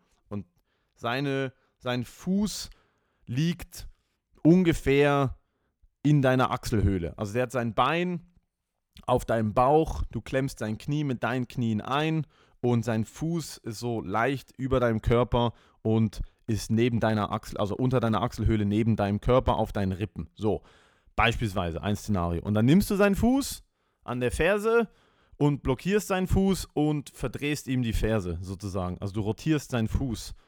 Und seine sein Fuß liegt ungefähr in deiner Achselhöhle. Also der hat sein Bein auf deinem Bauch, du klemmst sein Knie mit deinen Knien ein und sein Fuß ist so leicht über deinem Körper und ist neben deiner Achsel, also unter deiner Achselhöhle neben deinem Körper auf deinen Rippen. So, beispielsweise ein Szenario und dann nimmst du seinen Fuß an der Ferse und blockierst seinen Fuß und verdrehst ihm die Ferse sozusagen. Also du rotierst seinen Fuß